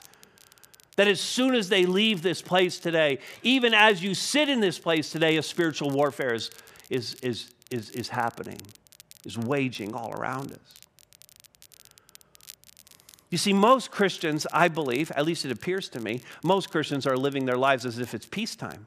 that as soon as they leave this place today even as you sit in this place today a spiritual warfare is, is, is, is, is happening is waging all around us you see, most Christians, I believe, at least it appears to me, most Christians are living their lives as if it's peacetime.